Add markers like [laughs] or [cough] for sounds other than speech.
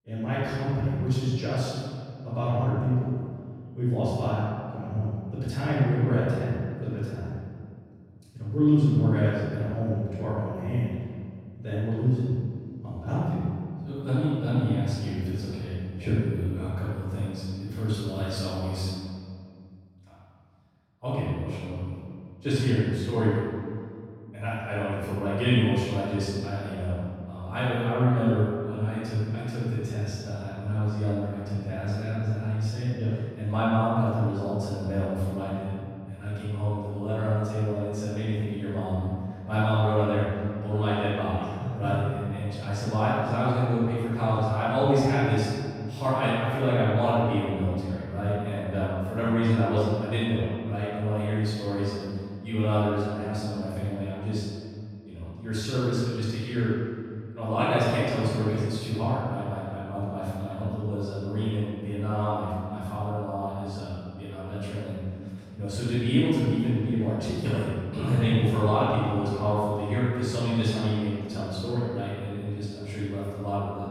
and my company, which is just about hundred people, we've lost five coming home. The battalion we are at ten for the battalion. You know we're losing more guys at home to our own hand than we're losing on the battlefield. So let me let me ask you if it's okay, Dan, sure. You know a couple of things. First of all, it's always I'll get emotional, but just hearing your story, but. And I, I don't even feel right getting emotional. I just I, I you know um, I I remember when I took I took the test uh, when I was younger. I took the ASVAB. Is that how you say it? Yeah. And my mom got the results in the mail before I did. And I came home and did the letter on the table, and it said it made me think of your mom. And my mom wrote on there over my dead body, right? [laughs] and and I said, well, because I, I was going to go to pay for college. I've always had this heart. I I feel like I wanted to be in the military, right? And um, for whatever reason, I wasn't. I didn't go, right? But when I hear these stories of you and others, and I have some in my family, I'm just, you know, your service, but just to hear, you know, a lot of guys can't tell the story cause it's too hard. Right. My, my mother, my, my uncle was a Marine in Vietnam. My, my father-in-law is a Vietnam veteran. And, you know, so to be able to be even to be able to articulate it, I think, well, for a lot of people is powerful to hear it. Cause so many just aren't even able to tell the story. Right. And, and just, I'm sure you left a lot of the,